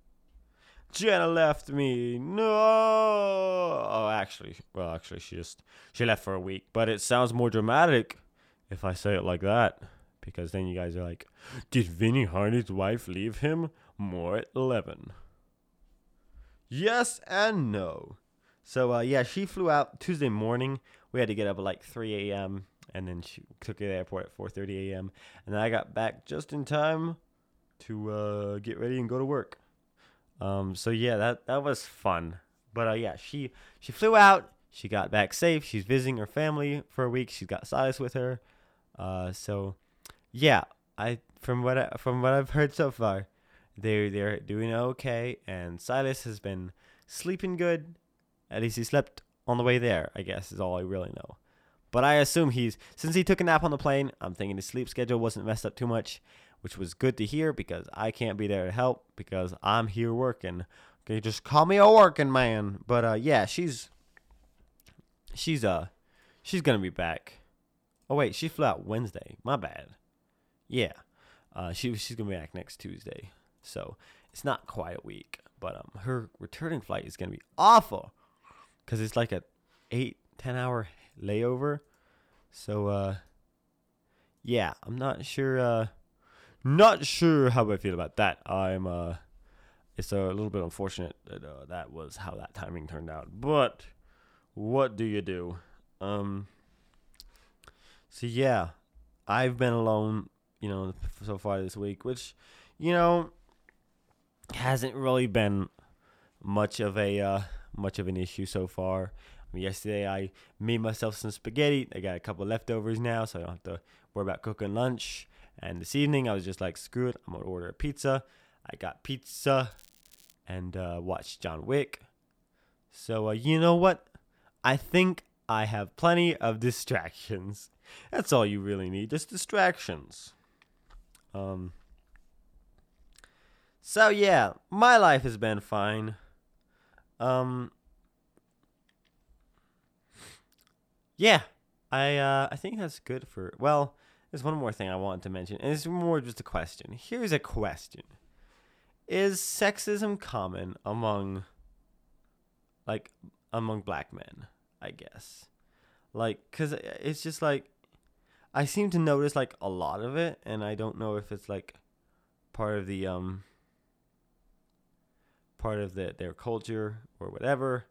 Jenna left me. No! Oh, actually, well, actually, she just, she left for a week, but it sounds more dramatic if I say it like that. Because then you guys are like, did Vinnie Harney's wife leave him more at 11? Yes and no. So, uh, yeah, she flew out Tuesday morning. We had to get up at like 3 a.m. And then she took it to the airport at 4.30 a.m. And then I got back just in time to uh, get ready and go to work. Um, so, yeah, that that was fun. But, uh, yeah, she, she flew out. She got back safe. She's visiting her family for a week. She's got Silas with her. Uh, so. Yeah, I from what I, from what I've heard so far, they they're doing okay, and Silas has been sleeping good. At least he slept on the way there. I guess is all I really know. But I assume he's since he took a nap on the plane. I'm thinking his sleep schedule wasn't messed up too much, which was good to hear because I can't be there to help because I'm here working. Okay, just call me a working man. But uh, yeah, she's she's uh she's gonna be back. Oh wait, she flew out Wednesday. My bad. Yeah, uh, she she's gonna be back next Tuesday, so it's not quite a week. But um, her returning flight is gonna be awful because it's like a eight, 10 hour layover. So uh, yeah, I'm not sure. Uh, not sure how I feel about that. I'm. Uh, it's a little bit unfortunate that uh, that was how that timing turned out. But what do you do? Um, so yeah, I've been alone. You know, so far this week, which, you know, hasn't really been much of a uh, much of an issue so far. I mean, yesterday, I made myself some spaghetti. I got a couple of leftovers now, so I don't have to worry about cooking lunch. And this evening, I was just like, "Screw it! I'm gonna order a pizza." I got pizza and uh, watched John Wick. So uh, you know what? I think I have plenty of distractions. That's all you really need—just distractions um, so, yeah, my life has been fine, um, yeah, I, uh, I think that's good for, well, there's one more thing I wanted to mention, and it's more just a question, here's a question, is sexism common among, like, among black men, I guess, like, because it's just, like, I seem to notice like a lot of it and I don't know if it's like part of the um part of the, their culture or whatever.